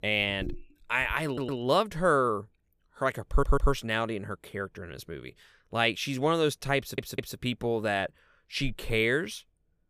and i i loved her her like her personality and her character in this movie like she's one of those types of people that she cares